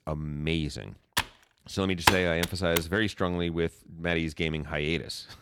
amazing so let me just say I emphasize very strongly with Maddie's gaming hiatus.